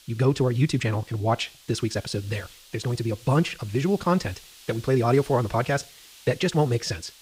you go to our YouTube channel and watch this week's episode there. There's going to be a bunch of visual content that we play the audio for on the podcast that just won't make sense.